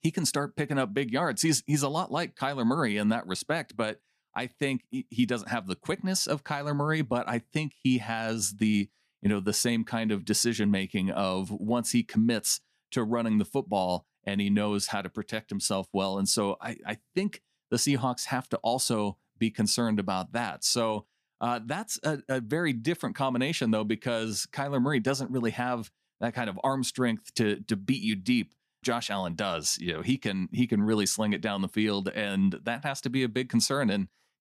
he can start picking up big yards. He's he's a lot like Kyler Murray in that respect. But I think he doesn't have the quickness of Kyler Murray, but I think he has the you know, the same kind of decision making of once he commits to running the football and he knows how to protect himself well. And so I, I think the Seahawks have to also be concerned about that. So uh, that's a, a very different combination, though, because Kyler Murray doesn't really have that kind of arm strength to, to beat you deep. Josh Allen does. You know, he can he can really sling it down the field. And that has to be a big concern. And